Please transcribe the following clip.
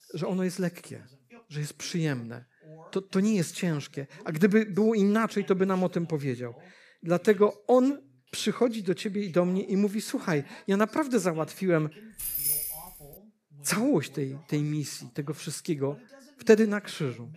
że ono jest lekkie, że jest przyjemne. To, to nie jest ciężkie. A gdyby było inaczej, to by nam o tym powiedział. Dlatego on przychodzi do ciebie i do mnie i mówi: Słuchaj, ja naprawdę załatwiłem, Całość tej, tej misji, tego wszystkiego, wtedy na krzyżu.